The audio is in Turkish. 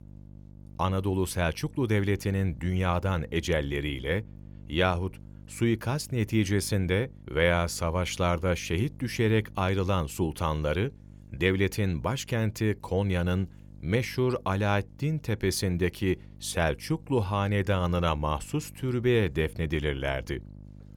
Anadolu Selçuklu devletinin dünyadan ecelleriyle yahut suikast neticesinde veya savaşlarda şehit düşerek ayrılan sultanları Devletin başkenti Konya'nın meşhur Alaaddin Tepesi'ndeki Selçuklu hanedanına mahsus türbeye defnedilirlerdi.